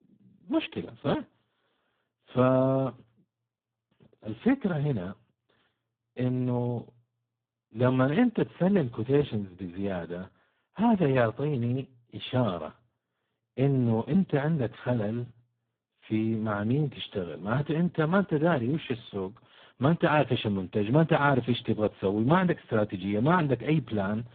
ما مشكلة صح؟ فالفكرة هنا انه لما انت تسلم كوتيشنز بزيادة هذا يعطيني اشارة انه انت عندك خلل في مع مين تشتغل، معناته انت ما انت داري وش السوق، ما انت عارف ايش المنتج، ما انت عارف ايش تبغى تسوي، ما عندك استراتيجية، ما عندك أي بلان